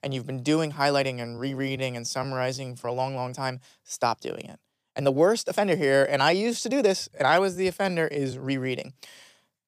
and you've been doing highlighting and rereading and summarizing for a long, long time, stop doing it. And the worst offender here, and I used to do this and I was the offender, is rereading.